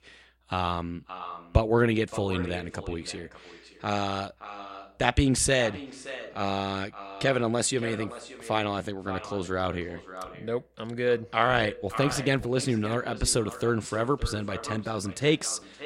Um, but we're gonna get fully into that in a couple weeks here. Uh, that being said, uh, Kevin, unless you have anything final, I think we're gonna close her out here. Nope, I'm good. All right. Well, thanks again for listening to another episode of Third and Forever presented by 10,000 Takes.